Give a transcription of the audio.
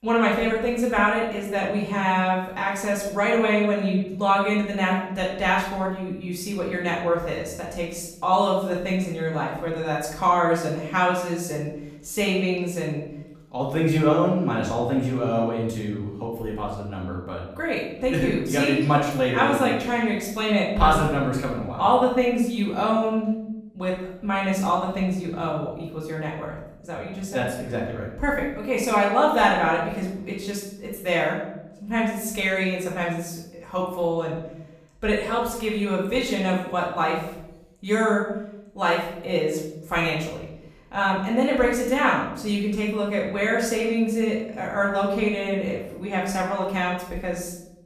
One of my favorite things about it is that we have access right away when you log into the, na- the dashboard, you, you see what your net worth is. That takes all of the things in your life, whether that's cars and houses and savings and all the things you own minus all the things you owe into hopefully a positive number. But Great. Thank you. you got be much later. I was like trying to explain it. Positive with... numbers coming a while. All the things you own with minus all the things you owe equals your net worth. Is that what you just said? That's exactly right. Perfect. Okay, so I love that about it because it's just it's there. Sometimes it's scary and sometimes it's hopeful, and but it helps give you a vision of what life, your, life is financially, um, and then it breaks it down so you can take a look at where savings it are located. If we have several accounts, because